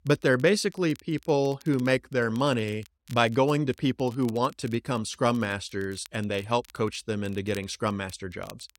but they're basically people who make their money by going to people who want to become scrum masters and they help coach them into getting scrum master jobs.